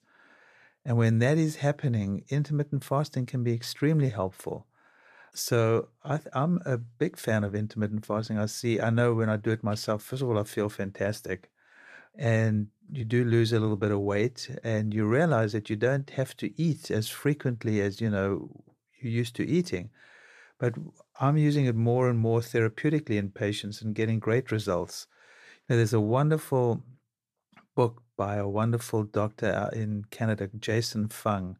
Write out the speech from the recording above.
and when that is happening intermittent fasting can be extremely helpful so I th- i'm a big fan of intermittent fasting i see i know when i do it myself first of all i feel fantastic and you do lose a little bit of weight and you realize that you don't have to eat as frequently as you know you used to eating but i'm using it more and more therapeutically in patients and getting great results there's a wonderful book by a wonderful doctor out in Canada, Jason Fung,